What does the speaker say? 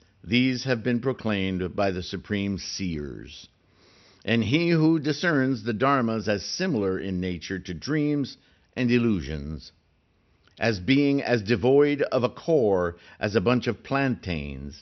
these have been proclaimed by the supreme seers. And he who discerns the dharmas as similar in nature to dreams and illusions, as being as devoid of a core as a bunch of plantains,